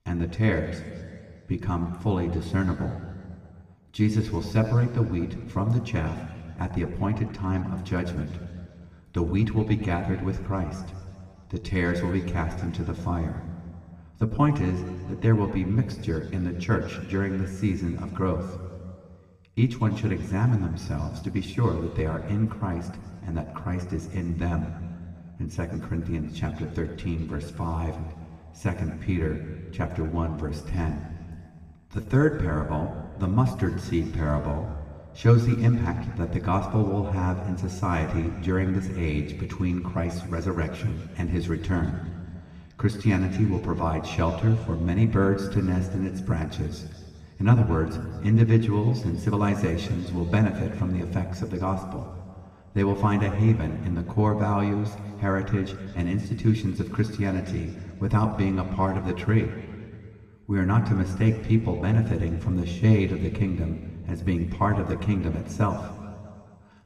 and the tares become fully discernible. Jesus will separate the wheat from the chaff at the appointed time of judgment. The wheat will be gathered with Christ the tares will be cast into the fire the point is that there will be mixture in the church during the season of growth. each one should examine themselves to be sure that they are in christ and that christ is in them in second corinthians chapter thirteen verse five and second peter chapter one verse ten the third parable the mustard seed parable. Shows the impact that the gospel will have in society during this age between Christ's resurrection and his return. Christianity will provide shelter for many birds to nest in its branches. In other words, individuals and civilizations will benefit from the effects of the gospel. They will find a haven in the core values, heritage, and institutions of Christianity without being a part of the tree. We are not to mistake people benefiting from the shade of the kingdom. As being part of the kingdom itself.